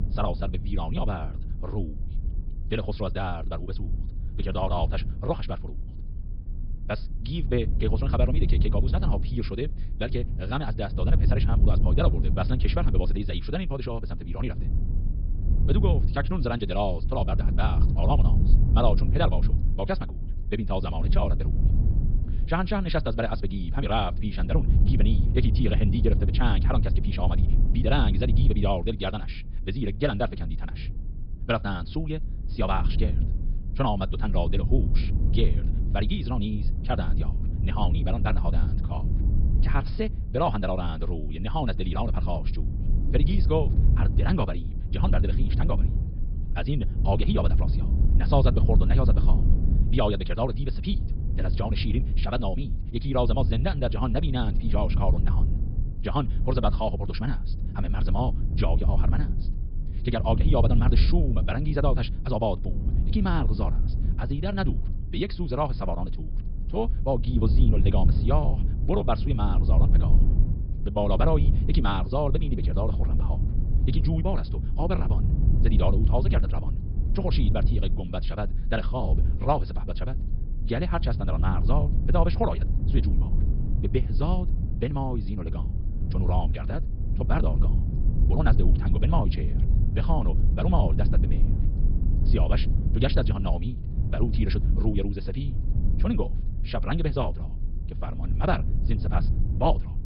سراسر به ویرانی آورد روی دل خسرو از درد بر او بسوخت به کردار آتش رخش برفروخت پس گیو به کیخسرو خبر رو میده که کیکاووس نه تنها پیر شده بلکه غم از دست دادن پسرش هم او رو از را از پای در آورده و اصلا کشور هم به واسطه ضعیف شدن این پادشاه به سمت ویرانی رفته بدو گفت که اکنون زرنج دراز تو را بردهد بخت آرام و ناز مرا چون پدر باشو با کس مگوی ببین تا زمانه چه آرد به روی شهنشه نشست از بر اسب گیف همی رفت پیش اندرون گیو نیو یکی تیغ هندی گرفته به چنگ هر کس که پیش آمدی بیدرنگ زدی و بیدار دل گردنش به زیر گل اندر فکندی تنش برفتند سوی سیاوخش گرد چون آمد دو تن را دل و هوش گرد فریگیز را نیز کردند یار نهانی بران برنهادند کار که هر سه به راه آرند روی نهان از دلیران پرخاش جوی فریگیس گفت ار درنگ آوریم جهان بر دل خیش تنگ آوریم از این آگهی یابد افراسیاب نسازد به خرد و نیازد به خواب بیاید به کردار دیو سپید دل از جان شیرین شود نامید یکی راز ما زنده در جهان نبینند پیش آشکار و نهان جهان پرز بدخواه و پر دشمن است همه مرز ما جای آهرمن است که گر آگهی آن مرد شوم برنگی زداتش از آباد بوم یکی مرغزار است از ایدر ندور به یک سوز راه سواران تور تو با گی و زین و لگام سیاه برو بر سوی مرغزاران پگاه به بالا برایی یکی مرغزار ببینی به کردار خرم بهار یکی جویبار است و آب روان زدیدار او تازه گردد روان چو خورشید بر تیغ گمبت شود در خواب راه سپهبت شود گله هرچه هستند در آن مرغزار به دابش خور آید سوی جولبار به بهزاد بنمای زین و لگام چون او رام گردد تو بردار گام برو نزد او تنگ و بنمای چهر بخان و بر مال دستت به مهر سیاوش چو گشت از جهان نامید بر او تیره شد روی روز سپید چون این گفت شب رنگ بهزاد را که فرمان مبر زین سپس باد را